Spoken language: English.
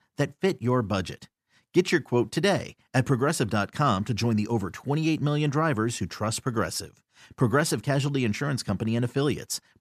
that fit your budget. Get your quote today at progressive.com to join the over 28 million drivers who trust Progressive. Progressive Casualty Insurance Company and affiliates.